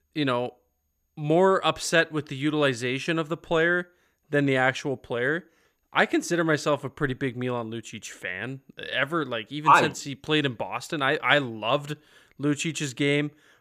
you know more upset with the utilization of the player than the actual player i consider myself a pretty big Milan Lucic fan ever like even I, since he played in boston i i loved lucic's game